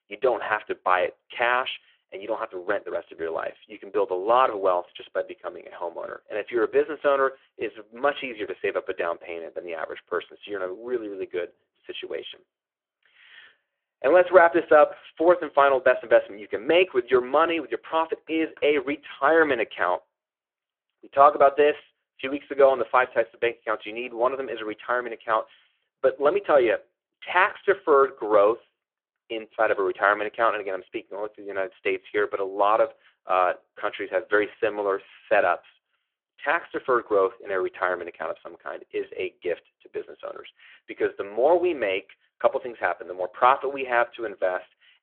You don't have to buy it cash. And you don't have to rent the rest of your life. You can build a lot of wealth just by becoming a homeowner. And if you're a business owner, it's much easier to save up a down payment than the average person. So you're in a really, really good situation. And let's wrap this up. Fourth and final best investment you can make with your money, with your profit, is a retirement account. We talked about this a few weeks ago on the five types of bank accounts you need. One of them is a retirement account. But let me tell you, tax deferred growth inside of a retirement account and again i'm speaking only through the united states here but a lot of uh, countries have very similar setups tax deferred growth in a retirement account of some kind is a gift to business owners because the more we make a couple things happen the more profit we have to invest